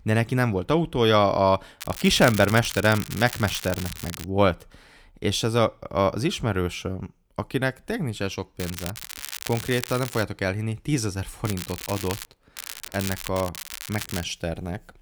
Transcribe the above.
De neki nem volt autója, a, a kisember mesterem megmesternek meg volt. És ez az ismerős, akinek tényleg sok pénze, konkrétan nem fogjátok elhinni, 10 ezer forintot adott ennek a, megmesternek,